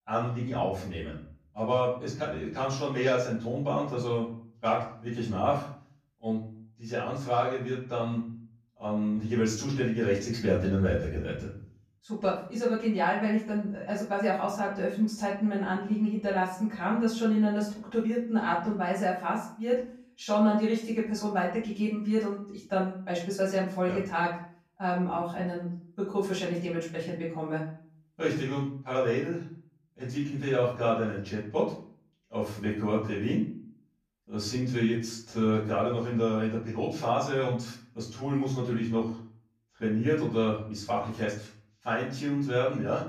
Anliegen aufnehmen. Aber es kann, kann schon mehr als ein Tonband, also fragt wirklich nach. Und diese Anfrage wird dann an die jeweils zuständigen Rechtsexpertinnen weitergeleitet. Super. Ist aber genial, weil ich dann also quasi auch außerhalb der Öffnungszeiten mein Anliegen hinterlassen kann, das schon in einer strukturierten Art und Weise erfasst wird schon an die richtige Person weitergegeben wird und ich dann beispielsweise am Folgetag ja. ähm, auch einen Rückruf wahrscheinlich dementsprechend bekomme. Richtig, und parallel entwickeln wir ja auch gerade einen Chatbot auf Vekord.de Wien. Da sind wir jetzt äh, gerade noch in der, in der Pilotphase und das Tool muss natürlich noch trainiert oder wie es fachlich heißt, feintuned werden, ja,